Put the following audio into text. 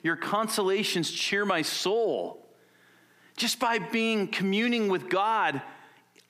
your consolations cheer my soul. Just by being communing with God,